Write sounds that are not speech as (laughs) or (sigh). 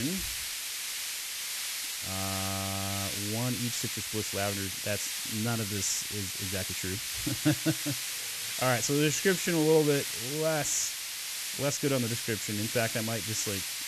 uh, one each citrus bliss lavender that's none of this is exactly true. (laughs) All right so the description a little bit less less good on the description. In fact I might just like